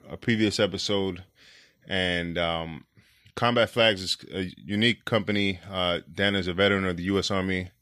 a previous episode. And um, Combat Flags is a unique company. Uh, Dan is a veteran of the U.S. Army